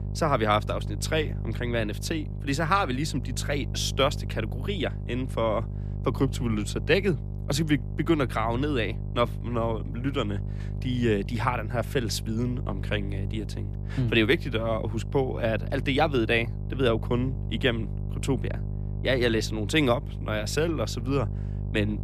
Så har vi haft afsnit tre omkring hvad er NFT, fordi så har vi ligesom de tre største kategorier inden for, for kryptovaluta dækket. Og så kan vi begynde at grave nedad, når, når lytterne de, de, har den her fælles viden omkring de her ting. Mm. For det er jo vigtigt at huske på, at alt det, jeg ved i dag, det ved jeg jo kun igennem Kryptopia. Ja, jeg læser nogle ting op, når jeg er selv og så videre, men